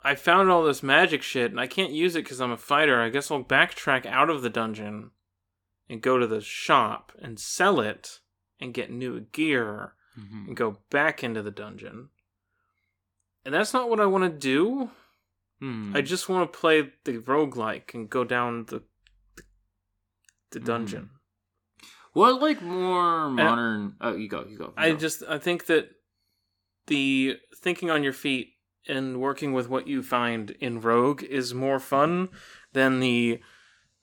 I found all this magic shit and I can't use it cuz I'm a fighter. I guess I'll backtrack out of the dungeon and go to the shop and sell it and get new gear mm-hmm. and go back into the dungeon. And that's not what I want to do. Mm. I just want to play the roguelike and go down the the dungeon. Mm. Well, like more modern. I, oh, you go, you go, you go. I just I think that the thinking on your feet and working with what you find in rogue is more fun than the